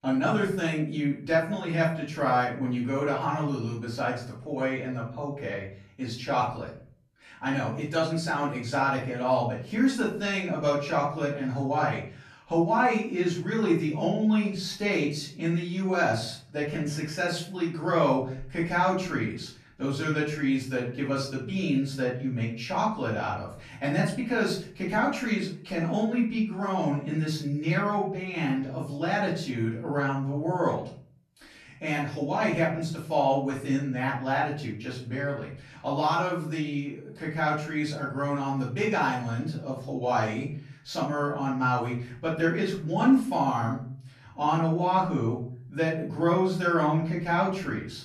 Another thing you definitely have to try when you go to Honolulu besides the poi and the poke is chocolate. I know, it doesn't sound exotic at all, but here's the thing about chocolate and Hawaii. Hawaii is really the only state in the U.S. that can successfully grow cacao trees. Those are the trees that give us the beans that you make chocolate out of. And that's because cacao trees can only be grown in this narrow band of latitude around the world. And Hawaii happens to fall within that latitude, just barely. A lot of the cacao trees are grown on the big island of Hawaii, some are on Maui, but there is one farm on Oahu that grows their own cacao trees.